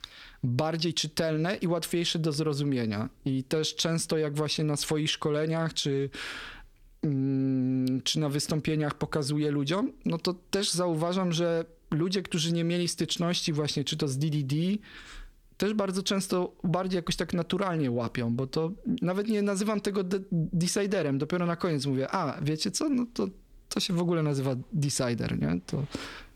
bardziej czytelne i łatwiejsze do zrozumienia. I też często, jak właśnie na swoich szkoleniach czy, mm, czy na wystąpieniach pokazuję ludziom, no to też zauważam, że ludzie, którzy nie mieli styczności, właśnie czy to z DDD, też bardzo często bardziej jakoś tak naturalnie łapią, bo to nawet nie nazywam tego de- deciderem, dopiero na koniec mówię, a wiecie co, no to to się w ogóle nazywa decider, nie? To